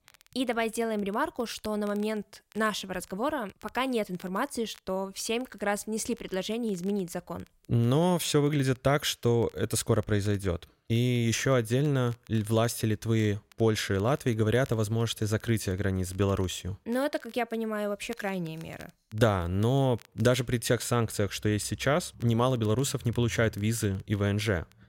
И давай сделаем ремарку, что на момент нашего разговора, пока нет информации, что всем как раз внесли предложение изменить закон. Но все выглядит так, что это скоро произойдет. И еще отдельно, власти Литвы, Польши и Латвии говорят о возможности закрытия границ с Беларусью. Но это, как я понимаю, вообще крайняя мера. Да, но даже при тех санкциях, что есть сейчас, немало белорусов не получают визы и ВНЖ.